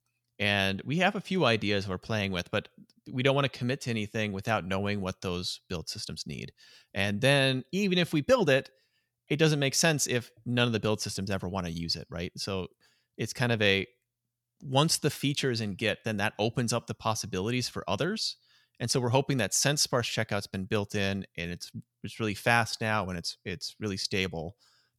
and we have a few ideas we're playing with, but we don't want to commit to anything without knowing what those build systems need. And then even if we build it, it doesn't make sense if none of the build systems ever want to use it, right? So it's kind of a once the feature is in Git, then that opens up the possibilities for others, and so we're hoping that since sparse checkout's been built in and it's it's really fast now and it's it's really stable,